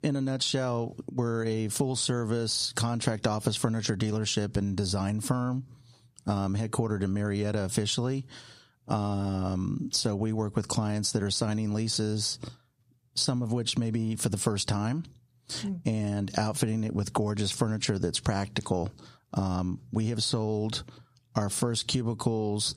in a nutshell we're a full service contract office furniture dealership and design firm um, headquartered in marietta officially um, so we work with clients that are signing leases some of which maybe for the first time and outfitting it with gorgeous furniture that's practical um, we have sold our first cubicles